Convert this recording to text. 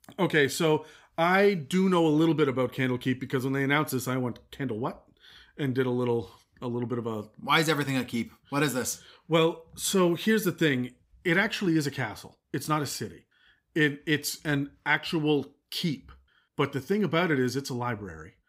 Okay, so. I do know a little bit about Candlekeep because when they announced this, I went Candle what, and did a little, a little bit of a. Why is everything a keep? What is this? Well, so here's the thing: it actually is a castle. It's not a city. It it's an actual keep. But the thing about it is, it's a library.